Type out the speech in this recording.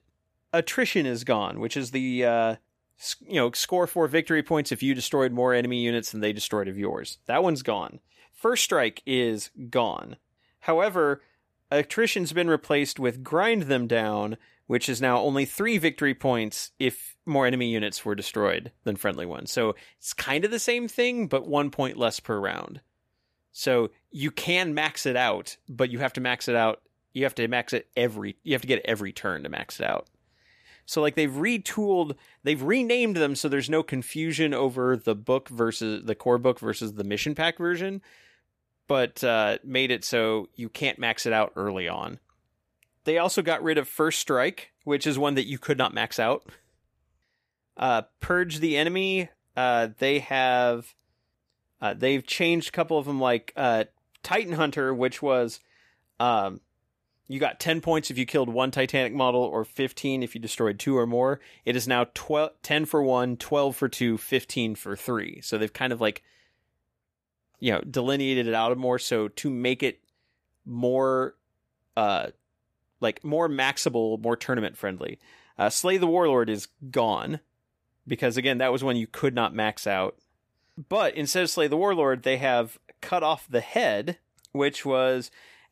attrition is gone which is the uh, you know score for victory points if you destroyed more enemy units than they destroyed of yours that one's gone first strike is gone however attrition's been replaced with grind them down which is now only three victory points if more enemy units were destroyed than friendly ones. So it's kind of the same thing, but one point less per round. So you can max it out, but you have to max it out. You have to max it every. You have to get every turn to max it out. So like they've retooled, they've renamed them so there's no confusion over the book versus the core book versus the mission pack version, but uh, made it so you can't max it out early on. They also got rid of First Strike, which is one that you could not max out. Uh, Purge the Enemy, uh, they have. Uh, they've changed a couple of them, like uh, Titan Hunter, which was. Um, you got 10 points if you killed one Titanic model, or 15 if you destroyed two or more. It is now 12, 12- 10 for one, 12 for two, 15 for three. So they've kind of like. You know, delineated it out more. So to make it more. Uh, like more maxable, more tournament friendly. Uh, Slay the Warlord is gone, because again, that was when you could not max out. But instead of Slay the Warlord, they have cut off the head, which was